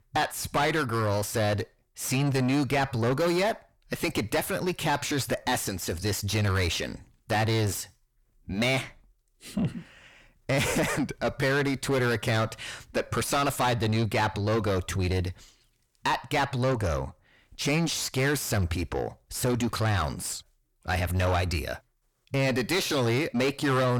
At yeah. Spider Girl said, seen the new gap logo yet? I think it definitely captures the essence of this generation. That is meh. And a parody Twitter account that personified the new Gap logo tweeted at Gap logo: Change scares some people. So do clowns. I have no idea. And additionally, make your